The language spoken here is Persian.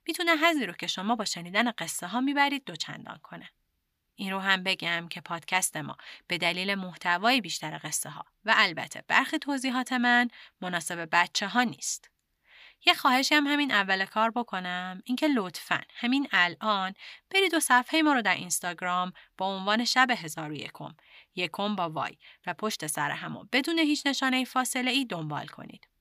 میتونه هزی رو که شما با شنیدن قصه ها میبرید دوچندان کنه. این رو هم بگم که پادکست ما به دلیل محتوای بیشتر قصه ها و البته برخی توضیحات من مناسب بچه ها نیست. یه خواهشم هم همین اول کار بکنم اینکه لطفا همین الان برید و صفحه ما رو در اینستاگرام با عنوان شب هزار و یکم یکم با وای و پشت سر همو بدون هیچ نشانه فاصله ای دنبال کنید.